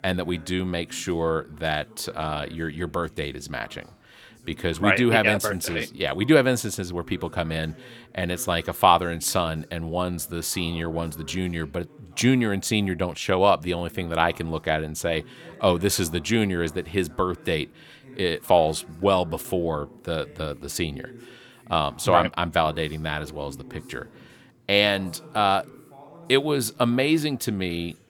and that we do make sure that uh, your, your birth date is matching because we right. do have yeah, instances birthday. yeah, we do have instances where people come in and it's like a father and son and one's the senior, one's the junior. but junior and senior don't show up. The only thing that I can look at and say, oh, this is the junior is that his birth date it falls well before the the, the senior. Um, so right. I'm I'm validating that as well as the picture, and uh, it was amazing to me